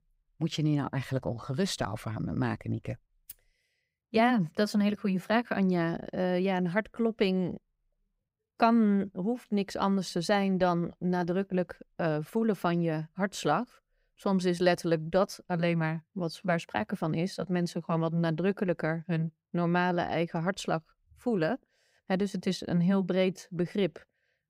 moet je nu nou eigenlijk ongerust over maken, Nieke? Ja, dat is een hele goede vraag, Anja. Uh, ja, een hartklopping kan, hoeft niks anders te zijn dan nadrukkelijk uh, voelen van je hartslag. Soms is letterlijk dat alleen maar wat waar sprake van is, dat mensen gewoon wat nadrukkelijker hun normale eigen hartslag voelen. Uh, dus het is een heel breed begrip.